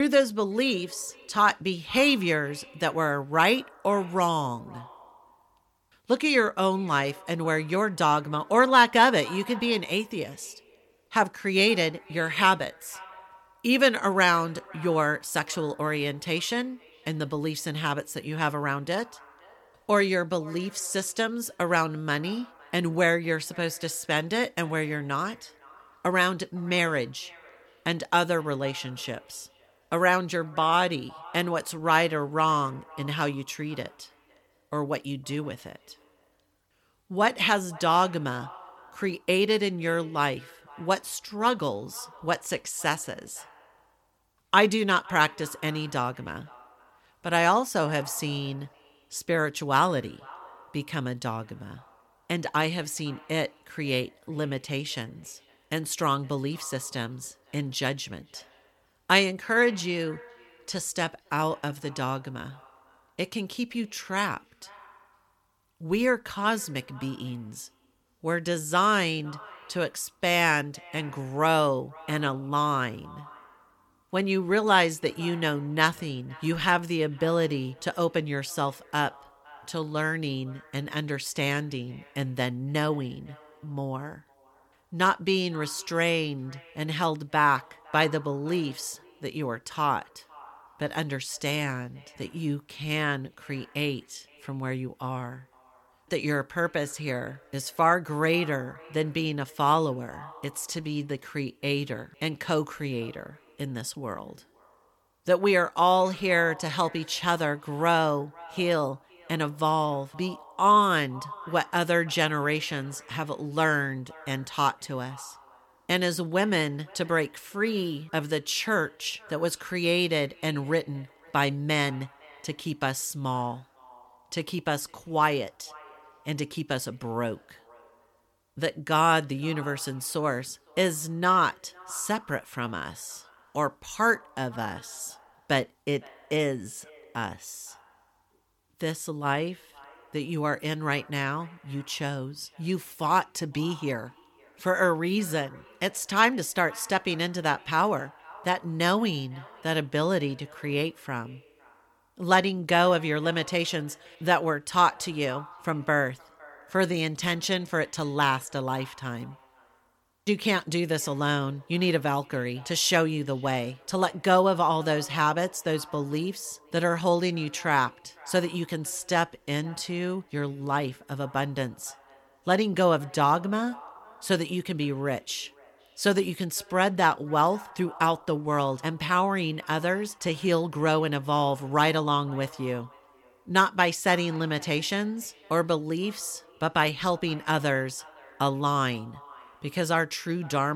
those beliefs, taught behaviors that were right or wrong. Look at your own life and where your dogma or lack of it, you could be an atheist, have created your habits, even around your sexual orientation and the beliefs and habits that you have around it, or your belief systems around money and where you're supposed to spend it and where you're not, around marriage and other relationships, around your body and what's right or wrong in how you treat it or what you do with it. What has dogma created in your life? What struggles? What successes? I do not practice any dogma, but I also have seen spirituality become a dogma. And I have seen it create limitations and strong belief systems and judgment. I encourage you to step out of the dogma, it can keep you trapped. We are cosmic beings. We're designed to expand and grow and align. When you realize that you know nothing, you have the ability to open yourself up to learning and understanding and then knowing more. Not being restrained and held back by the beliefs that you are taught, but understand that you can create from where you are. That your purpose here is far greater than being a follower. It's to be the creator and co creator in this world. That we are all here to help each other grow, heal, and evolve beyond what other generations have learned and taught to us. And as women, to break free of the church that was created and written by men to keep us small, to keep us quiet. And to keep us broke. That God, the universe, and source is not separate from us or part of us, but it is us. This life that you are in right now, you chose. You fought to be here for a reason. It's time to start stepping into that power, that knowing, that ability to create from. Letting go of your limitations that were taught to you from birth for the intention for it to last a lifetime. You can't do this alone. You need a Valkyrie to show you the way, to let go of all those habits, those beliefs that are holding you trapped so that you can step into your life of abundance. Letting go of dogma so that you can be rich. So that you can spread that wealth throughout the world, empowering others to heal, grow, and evolve right along with you. Not by setting limitations or beliefs, but by helping others align. Because our true